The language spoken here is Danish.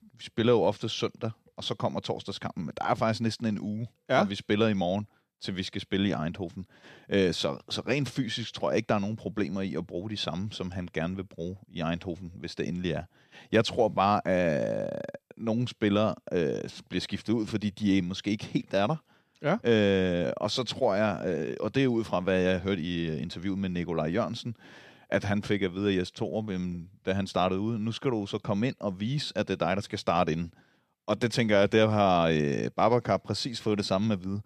Vi spiller jo ofte søndag, og så kommer torsdagskampen, men der er faktisk næsten en uge, ja. hvor vi spiller i morgen, til vi skal spille i Eindhoven. Øh, så, så rent fysisk tror jeg ikke, der er nogen problemer i at bruge de samme, som han gerne vil bruge i Eindhoven, hvis det endelig er. Jeg tror bare, at øh, nogle spillere øh, bliver skiftet ud, fordi de er måske ikke helt er der. Ja. Øh, og så tror jeg, øh, og det er ud fra, hvad jeg hørte i interviewet med Nikolaj Jørgensen, at han fik at vide af at Jes Thorup, um, da han startede ud. Nu skal du så komme ind og vise, at det er dig, der skal starte ind. Og det tænker jeg, at der har øh, Babacar præcis fået det samme med at vide.